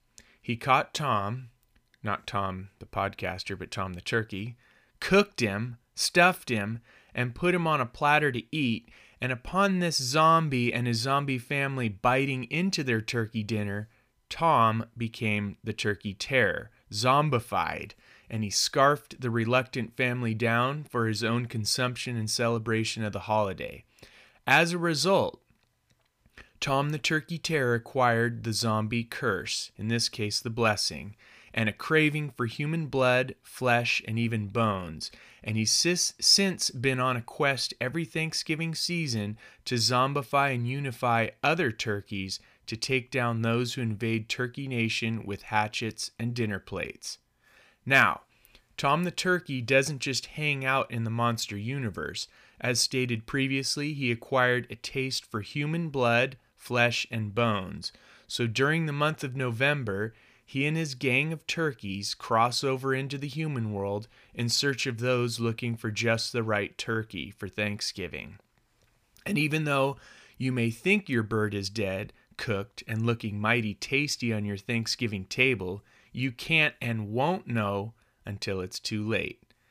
He caught Tom, not Tom the podcaster, but Tom the turkey, cooked him, stuffed him, and put him on a platter to eat. And upon this zombie and his zombie family biting into their turkey dinner, Tom became the turkey terror, zombified. And he scarfed the reluctant family down for his own consumption and celebration of the holiday. As a result, Tom the Turkey Terror acquired the zombie curse, in this case, the blessing, and a craving for human blood, flesh, and even bones. And he's since been on a quest every Thanksgiving season to zombify and unify other turkeys to take down those who invade Turkey Nation with hatchets and dinner plates. Now, Tom the Turkey doesn't just hang out in the monster universe. As stated previously, he acquired a taste for human blood, flesh, and bones. So during the month of November, he and his gang of turkeys cross over into the human world in search of those looking for just the right turkey for Thanksgiving. And even though you may think your bird is dead, cooked, and looking mighty tasty on your Thanksgiving table, you can't and won't know until it's too late.